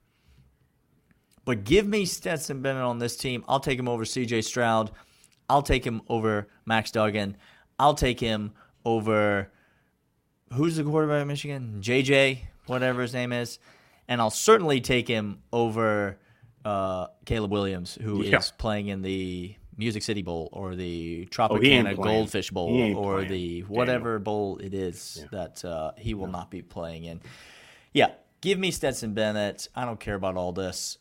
but give me stetson bennett on this team. i'll take him over cj stroud. i'll take him over max duggan. i'll take him over. Who's the quarterback of Michigan? JJ, whatever his name is. And I'll certainly take him over uh, Caleb Williams, who yeah. is playing in the Music City Bowl or the Tropicana oh, Goldfish Bowl or playing. the whatever Damn. bowl it is yeah. that uh, he will yeah. not be playing in. Yeah, give me Stetson Bennett. I don't care about all this.